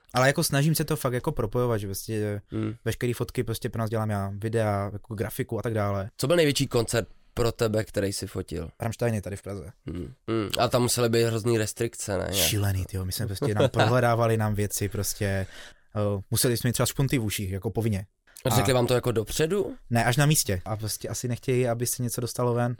Ale jako snažím se to fakt jako propojovat, že vlastně prostě mm. veškerý fotky prostě pro nás dělám já, videa, jako grafiku a tak dále. Co byl největší koncert pro tebe, který jsi fotil? Ramsteiny tady v Praze. Mm. Mm. A tam musely být hrozný restrikce, ne? Šílený, tyjo, my jsme prostě nám prohledávali, nám věci, prostě, museli jsme mít třeba špunty v uších, jako povinně. A... Řekli vám to jako dopředu? Ne, až na místě. A prostě asi nechtějí, aby se něco dostalo ven